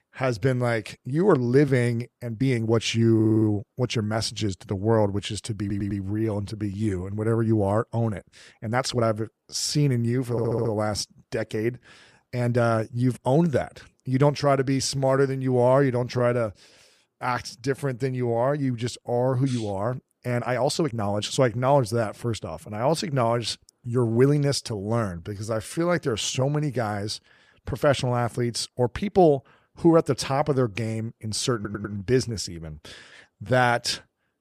has been like you are living and being what you what your message is to the world, which is to be real and to be you and whatever you are own it and that's what I've seen in you for the last decade, and uh you've owned that you don't try to be smarter than you are, you don't try to act different than you are, you just are who you are, and I also acknowledge so I acknowledge that first off, and I also acknowledge. Your willingness to learn because I feel like there are so many guys, professional athletes, or people who are at the top of their game in certain business, even that